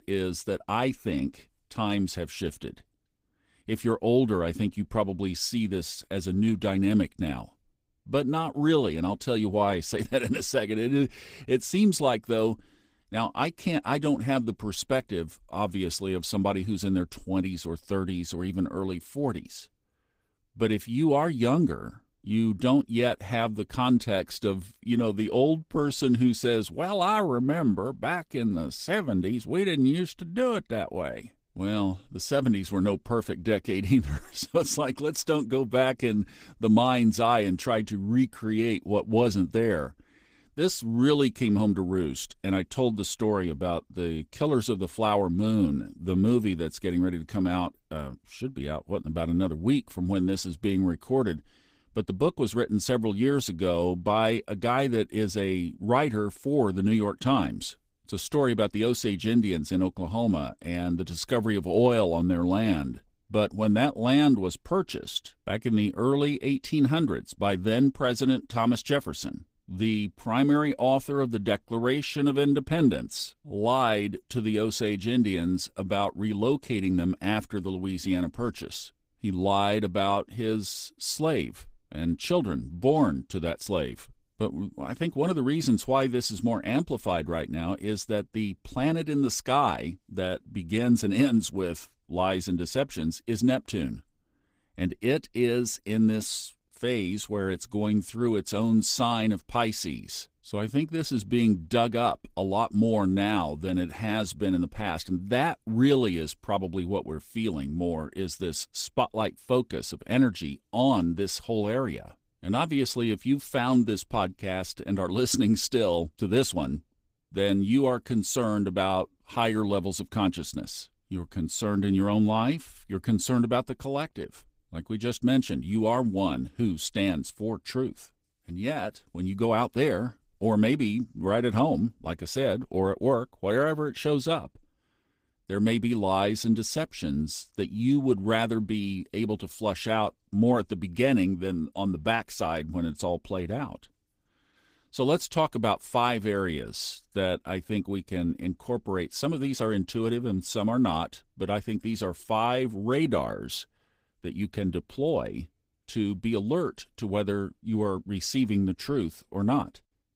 is that I think times have shifted. If you're older, I think you probably see this as a new dynamic now, but not really. And I'll tell you why I say that in a second. It, it seems like, though, now I can't, I don't have the perspective, obviously, of somebody who's in their 20s or 30s or even early 40s. But if you are younger, you don't yet have the context of you know the old person who says, "Well, I remember back in the 70s we didn't used to do it that way." Well, the 70s were no perfect decade either, so it's like let's don't go back in the mind's eye and try to recreate what wasn't there. This really came home to roost, and I told the story about the Killers of the Flower Moon, the movie that's getting ready to come out uh, should be out what in about another week from when this is being recorded. But the book was written several years ago by a guy that is a writer for the New York Times. It's a story about the Osage Indians in Oklahoma and the discovery of oil on their land. But when that land was purchased back in the early 1800s by then President Thomas Jefferson, the primary author of the Declaration of Independence lied to the Osage Indians about relocating them after the Louisiana Purchase. He lied about his slave. And children born to that slave. But I think one of the reasons why this is more amplified right now is that the planet in the sky that begins and ends with lies and deceptions is Neptune. And it is in this phase where it's going through its own sign of Pisces. So, I think this is being dug up a lot more now than it has been in the past. And that really is probably what we're feeling more is this spotlight focus of energy on this whole area. And obviously, if you found this podcast and are listening still to this one, then you are concerned about higher levels of consciousness. You're concerned in your own life. You're concerned about the collective. Like we just mentioned, you are one who stands for truth. And yet, when you go out there, or maybe right at home, like I said, or at work, wherever it shows up, there may be lies and deceptions that you would rather be able to flush out more at the beginning than on the backside when it's all played out. So let's talk about five areas that I think we can incorporate. Some of these are intuitive and some are not, but I think these are five radars that you can deploy to be alert to whether you are receiving the truth or not.